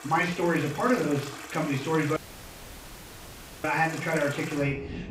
my story is a part of those company stories, but I have to try to articulate